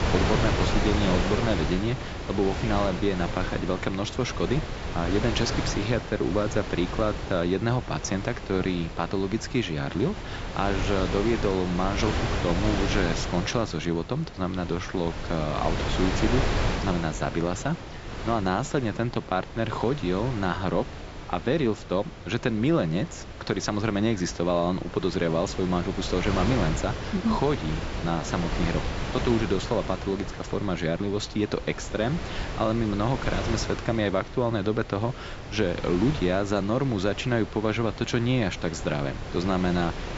odborné posúdenie, odborné vedenie, lebo vo finále vie napáchať veľké množstvo škody. A jeden český psychiatr uvádza príklad jedného pacienta, ktorý patologicky žiarlil, až doviedol manželku k tomu, že skončila so životom, to znamená došlo k autosuicidu, to znamená zabila sa. No a následne tento partner chodil na hrob a veril v to, že ten milenec, ktorý samozrejme neexistoval, ale on upodozrieval svoju manželku z toho, že má milenca, chodí na samotný hrob toto už je doslova patologická forma žiarlivosti, je to extrém, ale my mnohokrát sme svedkami aj v aktuálnej dobe toho, že ľudia za normu začínajú považovať to, čo nie je až tak zdravé. To znamená,